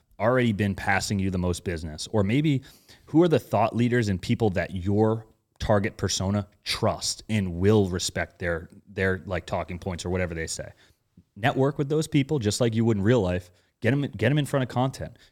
already been passing you the most business or maybe who are the thought leaders and people that your target persona trust and will respect their, their like talking points or whatever they say network with those people just like you would in real life get them get them in front of content